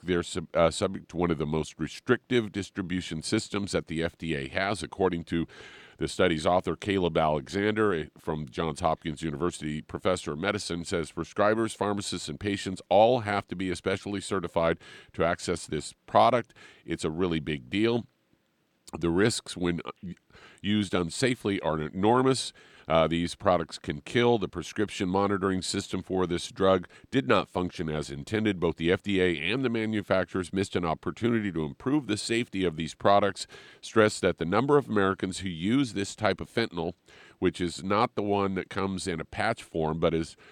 they're sub, uh, subject to one of the most restrictive distribution systems that the FDA has. According to the study's author, Caleb Alexander from Johns Hopkins University Professor of Medicine says prescribers, pharmacists, and patients all have to be especially certified to access this product. It's a really big deal. The risks when used unsafely are enormous. Uh, these products can kill. The prescription monitoring system for this drug did not function as intended. Both the FDA and the manufacturers missed an opportunity to improve the safety of these products. Stress that the number of Americans who use this type of fentanyl, which is not the one that comes in a patch form, but as